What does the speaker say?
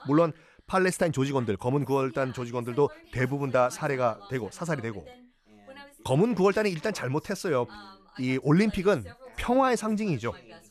물론 팔레스타인 조직원들, 검은 구월단 조직원들도 대부분 다 살해가 되고 사살이 되고. 검은 구월단이 일단 잘못했어요. 이 올림픽은 평화의 상징이죠.